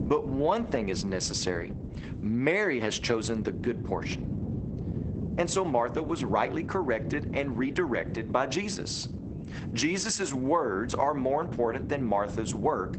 but one thing is necessary. Mary has chosen the good portion. And so Martha was rightly corrected and redirected by Jesus. Jesus' words are more important than Martha's work,